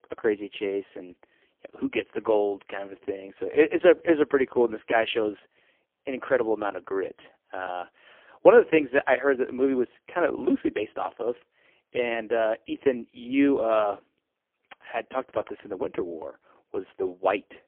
a crazy chase and you know, who gets the gold kind of a thing so it, it's a it's a pretty cool and this guy shows an incredible amount of grit uh, one of the things that I heard that the movie was kind of loosely based off of, and uh, Ethan, you uh, had talked about this in the Winter War, was the White